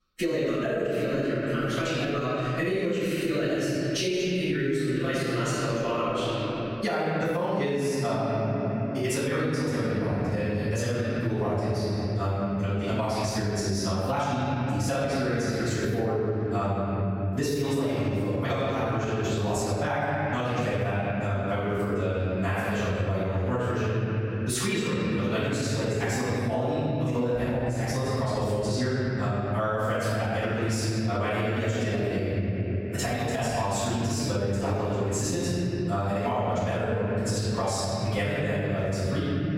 feel they've done better, what you feel that you're kind of scratching your head about, and maybe what you feel that has changed in your use of the device over the last uh, twelve hours. Yeah, I mean the phone is—it's um, a very utilitarian product, and, and as every Google product is. Um, you know, the unboxing experience is not flashy the setup experience is pretty straightforward um, this feels like a google phone i got the black version which is glossy on the back not a huge fan of that um, i would have preferred the matte finish on the white or the orange version the screen is great you know the 90 hertz display is excellent the quality of the oled panel is excellent across both phones this year um, our, our friends at android police uh, ryan hager he actually did like a a technical test on the screen to see whether its black levels were consistent, Uh and they are. They're much better and more consistent across the gamut than uh, the Pixel Three,